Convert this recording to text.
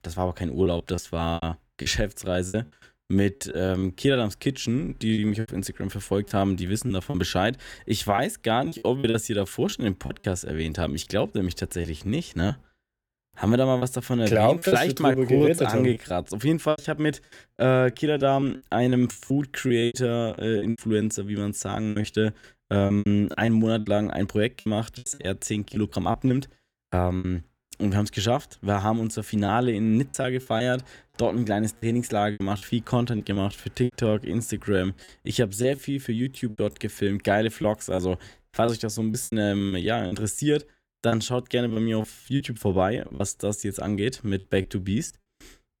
das war aber kein Urlaub, das war Geschäftsreise mit ähm, Kiladams Kitchen, die, die mich auf Instagram verfolgt haben, die wissen davon Bescheid. Ich weiß gar nicht, ob wir das hier davor schon im Podcast erwähnt haben. Ich glaube nämlich tatsächlich nicht, ne? Haben wir da mal was davon glaub, erwähnt? Vielleicht mal kurz, kurz angekratzt. Haben. Auf jeden Fall, ich habe mit äh, Kiladam, einem Food-Creator äh, Influencer, wie man es sagen möchte, ähm, einen Monat lang ein Projekt gemacht, dass er 10 Kilogramm abnimmt, ähm, und wir haben es geschafft, wir haben unser Finale in Nizza gefeiert, dort ein kleines Trainingslager gemacht, viel Content gemacht für TikTok, Instagram. Ich habe sehr viel für YouTube dort gefilmt, geile Vlogs, also falls euch das so ein bisschen ähm, ja, interessiert, dann schaut gerne bei mir auf YouTube vorbei, was das jetzt angeht mit Back to Beast.